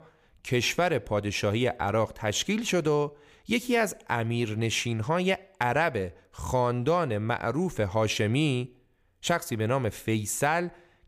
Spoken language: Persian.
کشور پادشاهی عراق تشکیل شد و یکی از امیرنشین های عرب خاندان معروف هاشمی شخصی به نام فیصل